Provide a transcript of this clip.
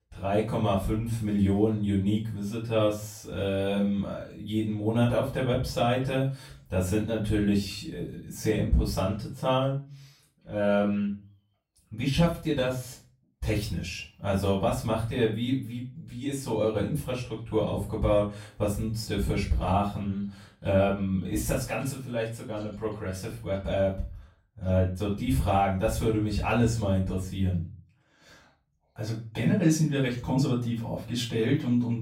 3,5 Millionen Unique Visitors ähm, jeden Monat auf der Webseite. Das sind natürlich äh, sehr imposante Zahlen. Ähm, wie schafft ihr das? Technisch. Also, was macht ihr? Wie, wie, wie, ist so eure Infrastruktur aufgebaut? Was nutzt ihr für Sprachen? Ähm, ist das Ganze vielleicht sogar eine Progressive Web App? Äh, so, die Fragen, das würde mich alles mal interessieren. Also, generell sind wir recht konservativ aufgestellt und, und,